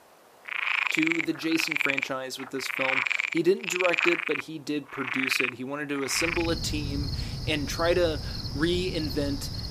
to the Jason franchise with this film. He didn't direct it, but he did produce it. He wanted to assemble a team and try to reinvent